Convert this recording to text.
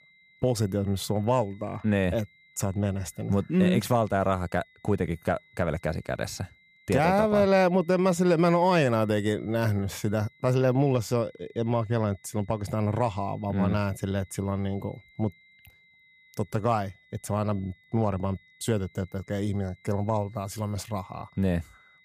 positiivinen, missä on valtaa, ne. että sä oot menestynyt. Mutta mm. eikö valta ja raha kä- kuitenkin kävele käsikädessä? Kävelee, mutta mä, silleen, mä en ole aina jotenkin nähnyt sitä. Tai silleen mulla se on, mä oon kielan, että mä että sillä on aina rahaa, vaan mm. mä näen silleen, että sillä on niin kuin, mutta totta kai, että se aina nuorempaan syötettä, että ei ihminen, kello on valtaa, sillä on myös rahaa. Ne.